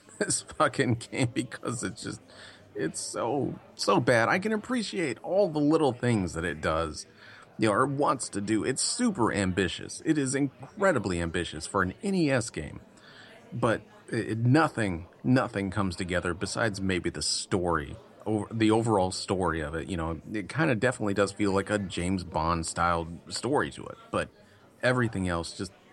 this fucking game because it's just it's so so bad. I can appreciate all the little things that it does the you know, or wants to do it's super ambitious it is incredibly ambitious for an NES game but it, nothing nothing comes together besides maybe the story or the overall story of it you know it kind of definitely does feel like a James Bond styled story to it but everything else just